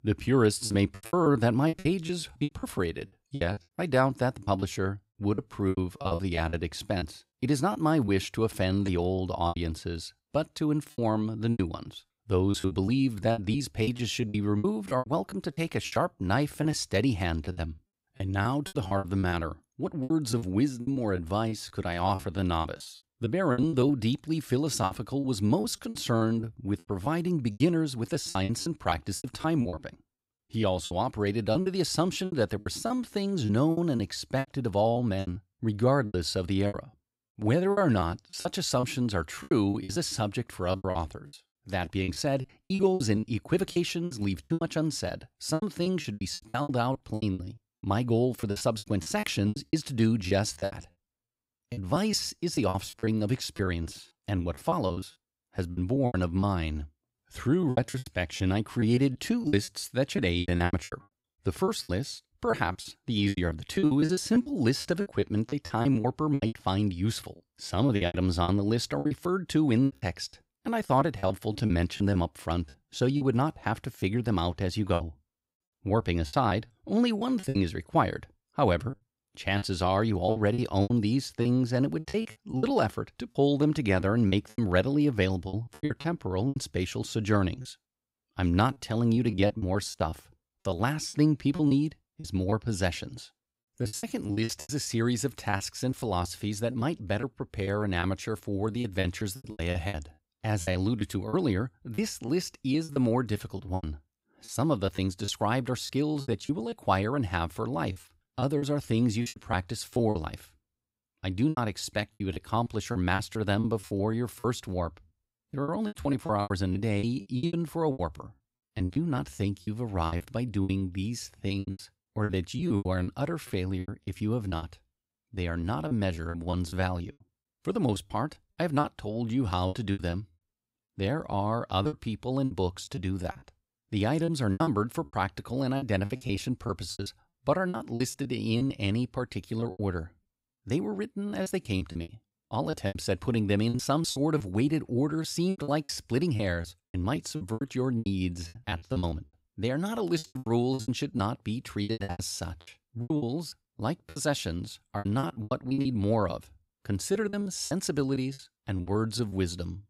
The purists may prefer that my pages be perforated, yet I doubt that the publisher would approve of the added expense. It is not my wish to offend the old audiences, but to inform the new ones. Those who believe that these pages should be removed are welcome to take a sharp knife and a steady hand to them. And now to the heart of the matter. What words of wisdom or advice could I offer the novice? The Baron, though deeply philosophical, was most concerned with providing beginners with the science and practice of time warping. He also operated under the assumption that there were some things known and expected of all men, regardless of the era. Whether or not such assumptions are true is a subject for other authors. That being said, egos and equivocations leave too much unsaid. Some things should be spelled out plainly. My goal for the subsequent sections is to do just that. Advice is the offspring of experience, and what follows has been born of mine. Through retrospection, I created two lists that should aid an amateur. The first list, perhaps the easier of the two, is a simple list of equipment a time warper might find useful. Some of the items on the list are referred to in the text, and I thought it helpful to mention them up front so you would not have to figure them out as you go. Warping aside, only one thing is required, however. Chances are you already own these things and it would take little effort to pull them together and make them readily available for your temporal and spatial sojournings. I am not telling you to get more stuff. The last thing people need is more possessions. The second list is a series of tasks and philosophies that might better prepare an amateur for the adventures that lay ahead. As I alluded to earlier, this list is the more difficult one. Some of the things described are skills that you will acquire and have for life. Others are things you should practice for life. I do not expect you to accomplish or master them before your first warp. There are only 24 hours in a day, even for a warper. And do not think you've arrived by doing these things, or that you are an utter failure if you have not. They are not a measure of one's value. For the most part, I have not told you how to do them. There are other people and books to do that. The items are numbered for practical and identification purposes. But are not listed in any particular order. They were written as they came to me. All attempts at putting them in some sort of weighted order seemed like splitting hairs and might subvert your needs at the moment. They are not a list of rules and should not be treated as such. Rules, like possessions, are not what we need more of. Consider them sensibilities and words of wisdom.